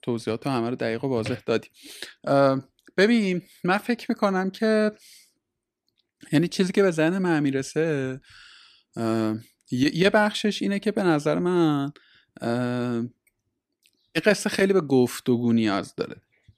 توضیحات تو همه رو دقیق و واضح دادی uh, ببین من فکر میکنم که یعنی چیزی که به ذهن من میرسه uh, یه بخشش اینه که به نظر من این قصه خیلی به گفتگو نیاز داره